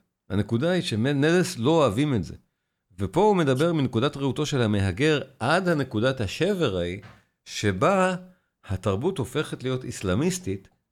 הנקודה היא שמדנס לא אוהבים את זה. ופה הוא מדבר מנקודת ראותו של המהגר עד הנקודת השבר ההיא, שבה התרבות הופכת להיות איסלאמיסטית,